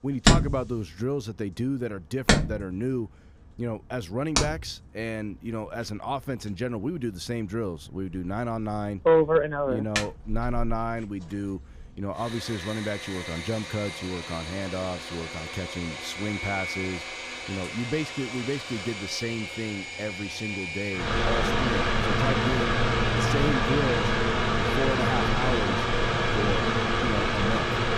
when you talk about those drills that they do that are different that are new, you know, as running backs and you know as an offense in general, we would do the same drills. We would do nine on nine, over and over. You know, nine on nine. We do. You know, obviously as running backs, you work on jump cuts, you work on handoffs, you work on catching swing passes. You know, you basically, we basically did the same thing every single day all spring. So try doing the same drills for four and a half hours for, you know, a month.